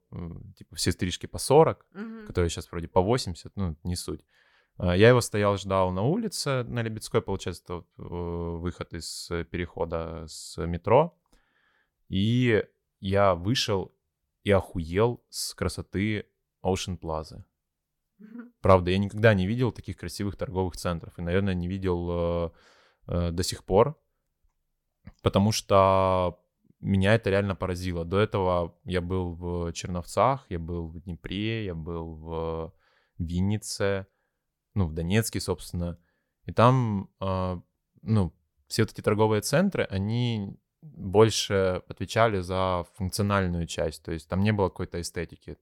типа все стрижки по 40, mm-hmm. которые сейчас вроде по 80, ну не суть. Я его стоял ждал на улице на Лебедской, получается, это вот выход из перехода с метро, и я вышел и охуел с красоты Оушен Плазы. Правда, я никогда не видел таких красивых торговых центров и, наверное, не видел э, э, до сих пор, потому что меня это реально поразило. До этого я был в Черновцах, я был в Днепре, я был в Виннице, ну в Донецке, собственно, и там, э, ну все таки вот торговые центры, они больше отвечали за функциональную часть То есть там не было какой-то эстетики